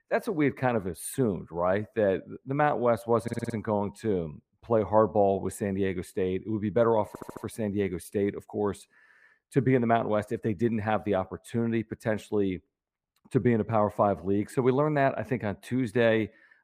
that's what we've kind of assumed, right? That the Mountain West wasn't going to play hardball with San Diego State. It would be better off for San Diego State, of course, to be in the Mountain West if they didn't have the opportunity, potentially, to be in a Power 5 league. So we learned that, I think, on Tuesday.